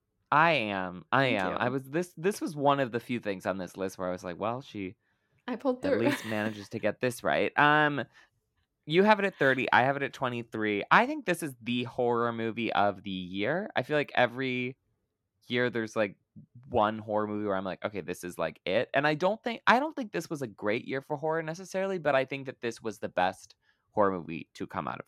I am. I you am. Do. I was. This this was one of the few things on this list where I was like, "Well, she." I pulled through. At least manages to get this right. Um, you have it at thirty. I have it at twenty three. I think this is the horror movie of the year. I feel like every year there's like one horror movie where I'm like, okay, this is like it. And I don't think I don't think this was a great year for horror necessarily, but I think that this was the best horror movie to come out of